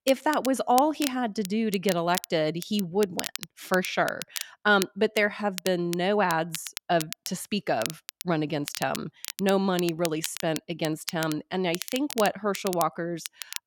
if that was all he had to do to get elected, he would win for sure. Um, but there have been no ads of to speak of. Run against him, no money really spent against him. And I think what Herschel Walker's